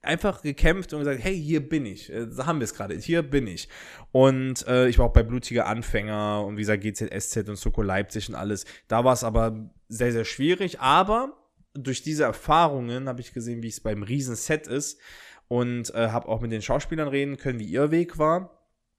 Einfach gekämpft und gesagt: hey, hier bin ich. Da haben wir es gerade. Hier bin ich. Und äh, ich war auch bei Blutiger Anfänger und wie gesagt, GZSZ und Soko Leipzig und alles. Da war es aber sehr, sehr schwierig. Aber durch diese Erfahrungen habe ich gesehen, wie es beim Riesenset ist. Und äh, habe auch mit den Schauspielern reden können, wie ihr Weg war.